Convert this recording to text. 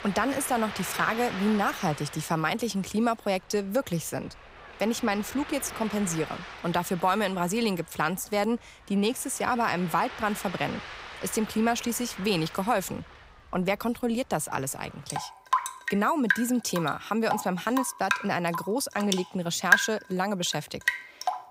Und dann ist da noch die Frage, wie nachhaltig die vermeintlichen Klimaprojekte wirklich sind. Wenn ich meinen Flug jetzt kompensiere und dafür Bäume in Brasilien gepflanzt werden, die nächstes Jahr bei einem Waldbrand verbrennen, ist dem Klima schließlich wenig geholfen? Und wer kontrolliert das alles eigentlich? Genau mit diesem Thema haben wir uns beim Handelsblatt in einer groß angelegten Recherche lange beschäftigt.